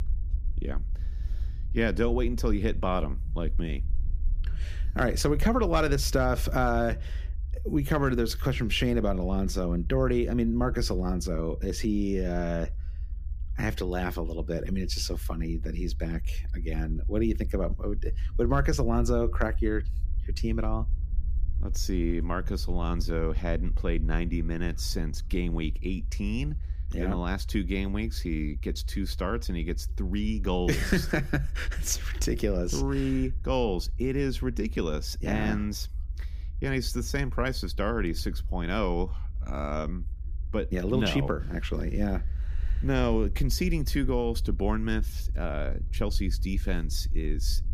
Yeah yeah, don't wait until you hit bottom, like me, all right. so we covered a lot of this stuff. Uh, we covered there's a question from Shane about Alonzo and Doherty. I mean, Marcus Alonzo is he uh, I have to laugh a little bit. I mean, it's just so funny that he's back again. What do you think about would, would Marcus Alonzo crack your your team at all? Let's see. Marcus Alonzo hadn't played ninety minutes since game week eighteen. Yeah. in the last two game weeks he gets two starts and he gets three goals it's ridiculous three goals it is ridiculous yeah. and yeah you he's know, the same price as doherty 6.0 um, but yeah a little no. cheaper actually yeah no conceding two goals to bournemouth uh, chelsea's defense is